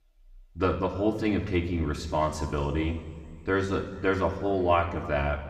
the the whole thing of taking responsibility. There's a there's a whole lack of that